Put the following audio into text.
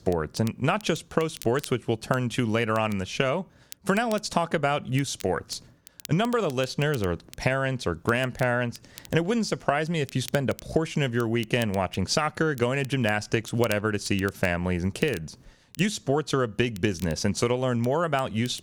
and not just pro sports, which we'll turn to later on in the show. For now, let's talk about youth sports. A number of the listeners are parents or grandparents, and it wouldn't surprise me if you spend a portion of your weekend watching soccer, going to gymnastics, whatever, to see your families and kids. Youth sports are a big business, and so to learn more about youth